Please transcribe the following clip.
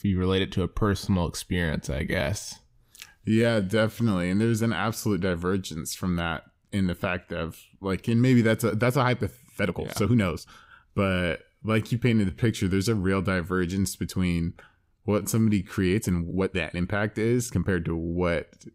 you relate it to a personal experience, I guess. Yeah, definitely, and there's an absolute divergence from that in the fact of like, and maybe that's a that's a hypothetical, yeah. so who knows. But like you painted the picture, there's a real divergence between what somebody creates and what that impact is compared to what